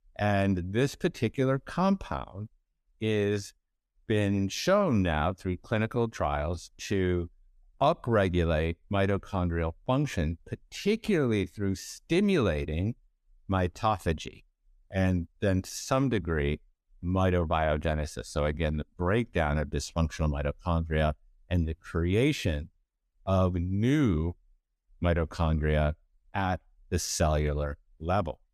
And this particular compound is been shown now through clinical trials to upregulate mitochondrial function, particularly through stimulating mitophagy and then to some degree, mitobiogenesis. So, again, the breakdown of dysfunctional mitochondria and the creation of new mitochondria at the cellular level.